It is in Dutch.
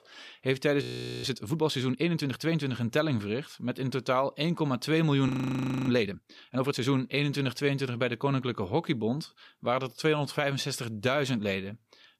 heeft tijdens het voetbalseizoen 21-22 een telling verricht met in totaal 1,2 miljoen leden. En over het seizoen 21-22 bij de Koninklijke Hockeybond waren dat 265.000 leden.